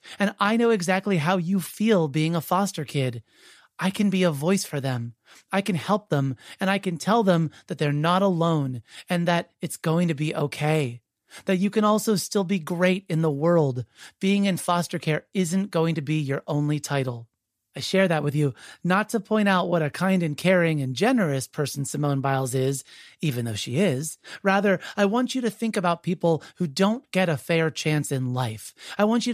and I know exactly how you feel being a foster kid. I can be a voice for them, I can help them, and I can tell them that they're not alone and that it's going to be okay. That you can also still be great in the world. Being in foster care isn't going to be your only title. I share that with you not to point out what a kind and caring and generous person Simone Biles is, even though she is. Rather, I want you to think about people who don't get a fair chance in life. I want